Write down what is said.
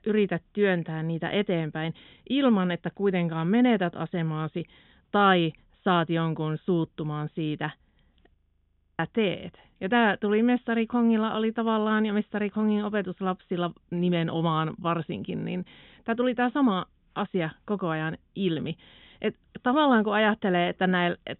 yrität työntää niitä eteenpäin ilman, että kuitenkaan menetät asemaasi tai saat jonkun suuttumaan siitä. teet? Ja tämä tuli, Mestari Kongilla oli tavallaan, ja Mestari Kongin opetuslapsilla nimenomaan varsinkin, niin tämä tuli tämä sama asia koko ajan ilmi. Et tavallaan kun ajattelee, että näil,